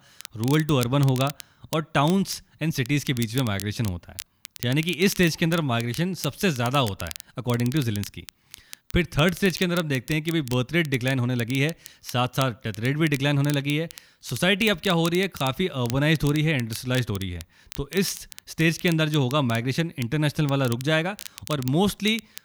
rural to urban होगा और towns and cities के बीच में माइग्रेशन होता है यानी कि इस स्टेज के अंदर माइग्रेशन सबसे ज़्यादा होता है अकॉर्डिंग टू जिलेंस फिर थर्ड स्टेज के अंदर हम देखते हैं कि भाई बर्थ रेट डिक्लाइन होने लगी है साथ साथ डेथ रेट भी डिक्लाइन होने लगी है सोसाइटी अब क्या हो रही है काफ़ी अर्बनाइज हो रही है इंडस्ट्रलाइज हो रही है तो इस स्टेज के अंदर जो होगा माइग्रेशन इंटरनेशनल वाला रुक जाएगा और मोस्टली